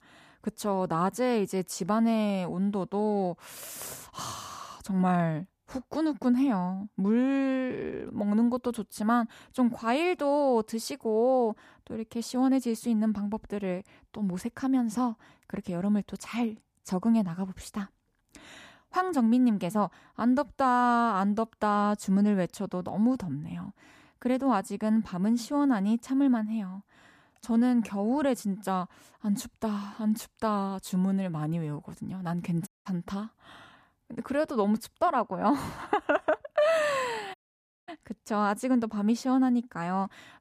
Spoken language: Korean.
그쵸? 낮에 이제 집안의 온도도, 하, 정말 후끈후끈해요. 물 먹는 것도 좋지만, 좀 과일도 드시고, 또 이렇게 시원해질 수 있는 방법들을 또 모색하면서, 그렇게 여름을 또 잘, 적응해 나가 봅시다. 황정민님께서 안 덥다, 안 덥다 주문을 외쳐도 너무 덥네요. 그래도 아직은 밤은 시원하니 참을만 해요. 저는 겨울에 진짜 안 춥다, 안 춥다 주문을 많이 외우거든요. 난 괜찮다. 그래도 너무 춥더라고요. 그쵸 아직은 또 밤이 시원하니까요.